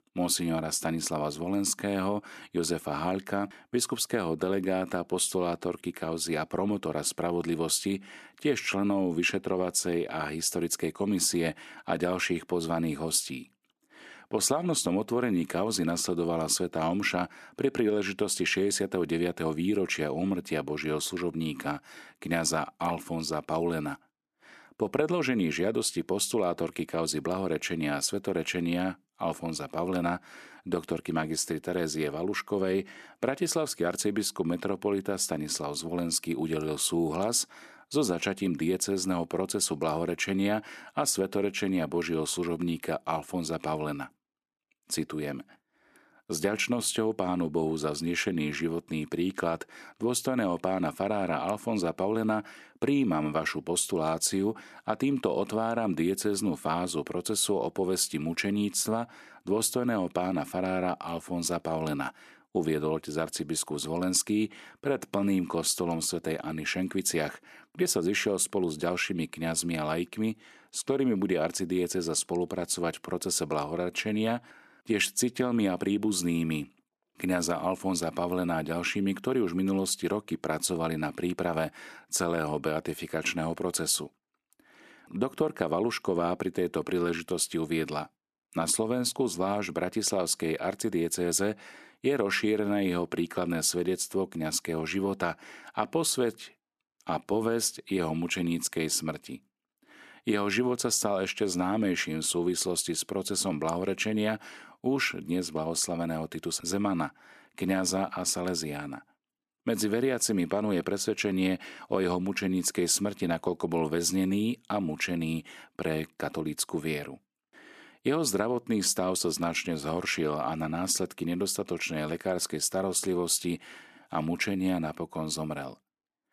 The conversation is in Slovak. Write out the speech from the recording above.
monsignora Stanislava Zvolenského, Jozefa Halka, biskupského delegáta, postulátorky kauzy a promotora spravodlivosti, tiež členov vyšetrovacej a historickej komisie a ďalších pozvaných hostí. Po slávnostnom otvorení kauzy nasledovala Sveta Omša pri príležitosti 69. výročia úmrtia Božieho služobníka, kniaza Alfonza Paulena. Po predložení žiadosti postulátorky kauzy blahorečenia a svetorečenia Alfonza Pavlena, doktorky magistry Terezie Valuškovej, Bratislavský arcibiskup Metropolita Stanislav Zvolenský udelil súhlas so začatím diecezného procesu blahorečenia a svetorečenia božieho služobníka Alfonza Pavlena. Citujem... S ďačnosťou pánu Bohu za znešený životný príklad dôstojného pána Farára Alfonza Paulena príjmam vašu postuláciu a týmto otváram dieceznú fázu procesu o povesti mučeníctva dôstojného pána Farára Alfonza Paulena, uviedol otec arcibiskup Zvolenský pred plným kostolom Sv. Anny Šenkviciach, kde sa zišiel spolu s ďalšími kniazmi a laikmi, s ktorými bude arcidieceza spolupracovať v procese blahoračenia, tiež citeľmi a príbuznými. Kňaza Alfonza Pavlená a ďalšími, ktorí už v minulosti roky pracovali na príprave celého beatifikačného procesu. Doktorka Valušková pri tejto príležitosti uviedla. Na Slovensku, zvlášť v Bratislavskej arcidieceze, je rozšírené jeho príkladné svedectvo kňazského života a posväť a povesť jeho mučeníckej smrti. Jeho život sa stal ešte známejším v súvislosti s procesom blahorečenia už dnes blahoslaveného Titus Zemana, kniaza a Salesiana. Medzi veriacimi panuje presvedčenie o jeho mučeníckej smrti, nakoľko bol väznený a mučený pre katolícku vieru. Jeho zdravotný stav sa značne zhoršil a na následky nedostatočnej lekárskej starostlivosti a mučenia napokon zomrel.